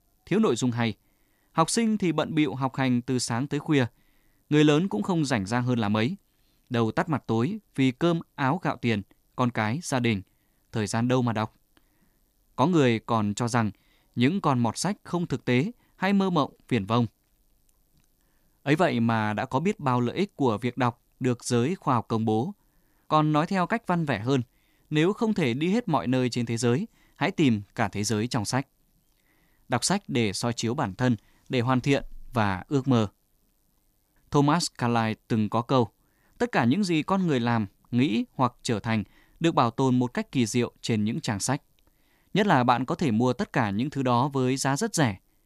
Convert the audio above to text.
thiếu nội dung hay. Học sinh thì bận bịu học hành từ sáng tới khuya, người lớn cũng không rảnh ra hơn là mấy. Đầu tắt mặt tối vì cơm áo gạo tiền, con cái, gia đình, thời gian đâu mà đọc. Có người còn cho rằng những con mọt sách không thực tế hay mơ mộng phiền vông. Ấy vậy mà đã có biết bao lợi ích của việc đọc được giới khoa học công bố, còn nói theo cách văn vẻ hơn, nếu không thể đi hết mọi nơi trên thế giới, hãy tìm cả thế giới trong sách đọc sách để soi chiếu bản thân, để hoàn thiện và ước mơ. Thomas Carlyle từng có câu, tất cả những gì con người làm, nghĩ hoặc trở thành được bảo tồn một cách kỳ diệu trên những trang sách. Nhất là bạn có thể mua tất cả những thứ đó với giá rất rẻ.